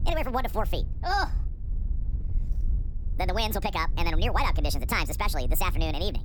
anywhere from one to four feet. Oh then the winds will pick up and then near whiteout conditions at times especially this afternoon and evening